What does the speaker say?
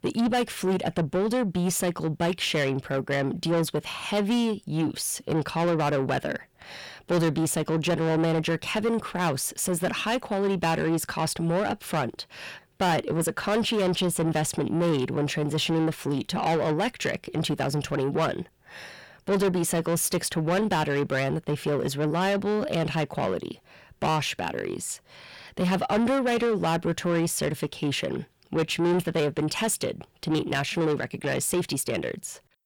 the e-bike fleet at the Boulder B Cycle bike sharing program deals with heavy use in Colorado weather. Boulder B Cycle general manager Kevin Kraus says that high-quality batteries cost more upfront, but it was a conscientious investment made when transitioning the fleet to all electric in 2021. Boulder B Cycle sticks to one battery brand that they feel is reliable and high quality. Bosch batteries. They have underwriter laboratory certification, which means that they have been tested to meet nationally recognized safety standards.